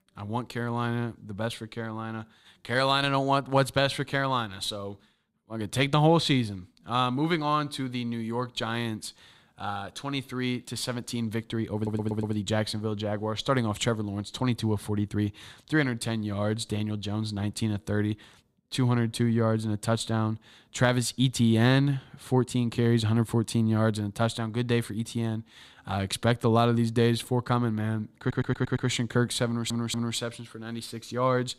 I want Carolina, the best for Carolina. Carolina don't want what's best for Carolina, so i'm going to take the whole season uh, moving on to the new york giants uh, 23 to 17 victory over the jacksonville jaguars starting off trevor lawrence 22 of 43 310 yards daniel jones 19 of 30 202 yards and a touchdown. Travis Etienne, 14 carries, 114 yards and a touchdown. Good day for Etienne. I uh, expect a lot of these days Four coming, man. Christian Kirk, seven receptions for 96 yards.